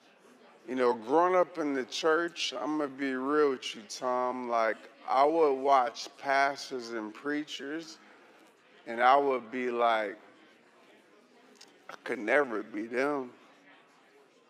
You know, growing up in the church, I'm gonna be real with you, Tom. Like I would watch pastors and preachers and I would be like, I could never be them.